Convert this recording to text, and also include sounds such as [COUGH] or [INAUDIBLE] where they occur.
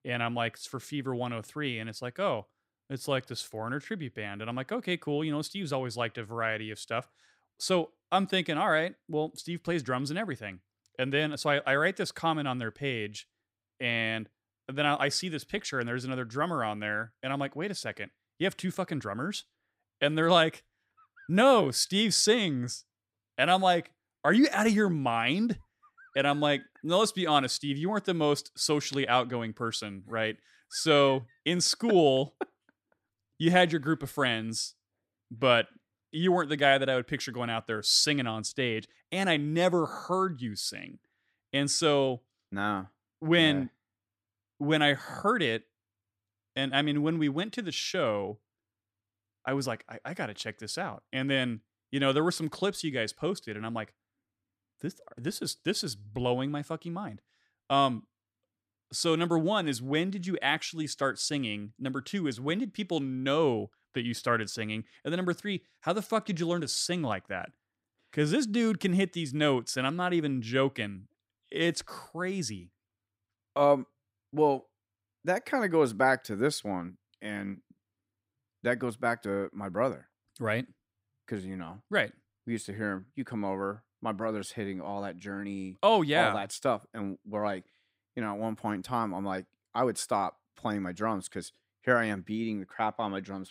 and I'm like, it's for Fever 103, and it's like, oh, it's like this foreigner tribute band, and I'm like, okay, cool. You know, Steve's always liked a variety of stuff. So I'm thinking, all right, well, Steve plays drums and everything, and then so I, I write this comment on their page, and then I, I see this picture, and there's another drummer on there, and I'm like, wait a second you have two fucking drummers and they're like no steve sings and i'm like are you out of your mind and i'm like no let's be honest steve you weren't the most socially outgoing person right so in school [LAUGHS] you had your group of friends but you weren't the guy that i would picture going out there singing on stage and i never heard you sing and so now when yeah. when i heard it and I mean when we went to the show, I was like, I-, I gotta check this out. And then, you know, there were some clips you guys posted, and I'm like, this this is this is blowing my fucking mind. Um so number one is when did you actually start singing? Number two is when did people know that you started singing? And then number three, how the fuck did you learn to sing like that? Cause this dude can hit these notes, and I'm not even joking. It's crazy. Um, well, that kind of goes back to this one, and that goes back to my brother, right? Because you know, right? We used to hear him. You come over, my brother's hitting all that journey. Oh yeah, All that stuff, and we're like, you know, at one point in time, I'm like, I would stop playing my drums because here I am beating the crap on my drums,